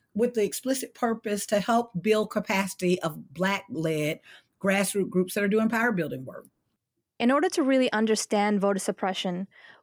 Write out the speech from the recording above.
with the explicit purpose to help build capacity of Black led grassroots groups that are doing power building work. In order to really understand voter suppression,